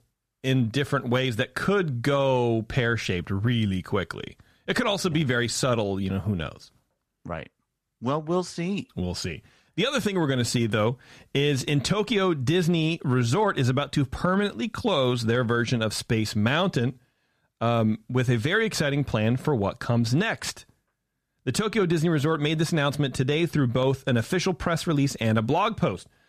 in different ways that could go pear shaped really quickly. It could also be very subtle, you know, who knows? Right. Well, we'll see. We'll see. The other thing we're going to see, though, is in Tokyo Disney Resort is about to permanently close their version of Space Mountain um, with a very exciting plan for what comes next. The Tokyo Disney Resort made this announcement today through both an official press release and a blog post